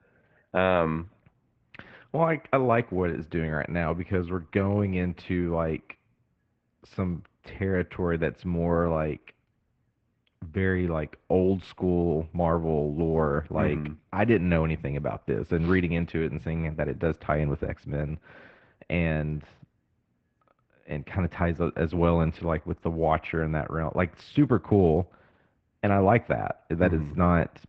Um well, I, I like what it's doing right now because we're going into like some territory that's more like very like old school marvel lore like mm-hmm. i didn't know anything about this and reading into it and seeing that it does tie in with x-men and and kind of ties as well into like with the watcher and that realm like super cool and i like that that mm-hmm. is not